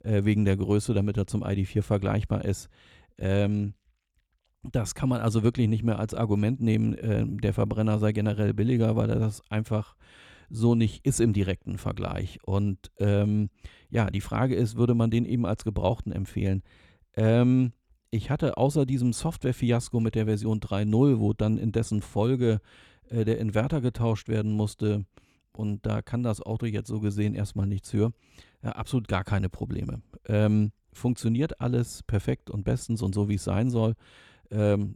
äh, wegen der Größe, damit er zum ID4 vergleichbar ist. Ähm, das kann man also wirklich nicht mehr als Argument nehmen, ähm, der Verbrenner sei generell billiger, weil er das einfach so nicht ist im direkten Vergleich. Und ähm, ja, die Frage ist, würde man den eben als Gebrauchten empfehlen? Ähm, ich hatte außer diesem Software-Fiasko mit der Version 3.0, wo dann in dessen Folge äh, der Inverter getauscht werden musste. Und da kann das Auto jetzt so gesehen erstmal nichts für. Ja, absolut gar keine Probleme. Ähm, funktioniert alles perfekt und bestens und so, wie es sein soll. Ähm,